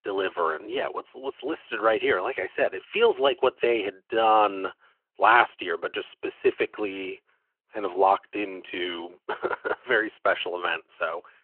deliver and yeah, what's what's listed right here like I said. It feels like what they had done last year but just specifically Kind of locked into a very special event so